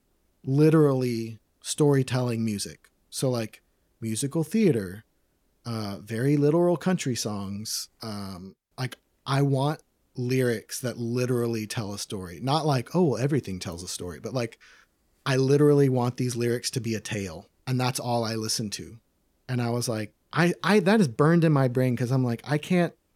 literally storytelling music." so like musical theater uh very literal country songs um like i want lyrics that literally tell a story not like oh well, everything tells a story but like i literally want these lyrics to be a tale and that's all i listen to and i was like i i that is burned in my brain cuz i'm like i can't